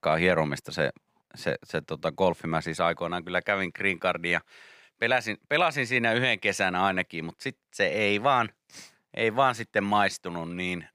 hieromista se, se, se tota golfi. Mä siis aikoinaan kyllä kävin Green Cardia. Pelasin, pelasin siinä yhden kesän ainakin, mutta sit se ei vaan, ei vaan sitten maistunut niin,